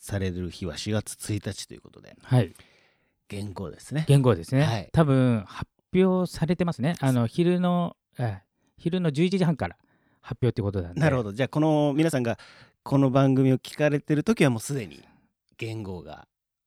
される日は4月1日ということで原稿、はい、ですね原稿ですね,ですね、はい、多分発表されてますねあの昼のあ昼の11時半から発表ってことななるほどじゃあこの皆さんがこの番組を聞かれてるときはもうすでに原稿が